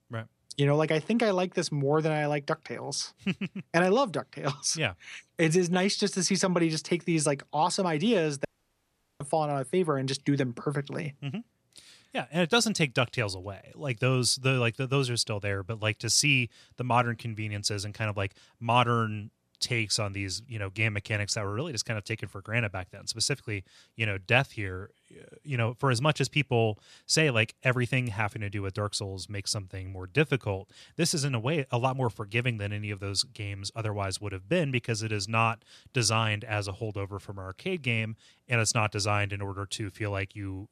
right you know like i think i like this more than i like ducktales and i love ducktales yeah it is nice just to see somebody just take these like awesome ideas that have fallen out of favor and just do them perfectly mm-hmm. yeah and it doesn't take ducktales away like those the like the, those are still there but like to see the modern conveniences and kind of like modern Takes on these, you know, game mechanics that were really just kind of taken for granted back then. Specifically, you know, death here, you know, for as much as people say like everything having to do with Dark Souls makes something more difficult, this is in a way a lot more forgiving than any of those games otherwise would have been because it is not designed as a holdover from an arcade game, and it's not designed in order to feel like you,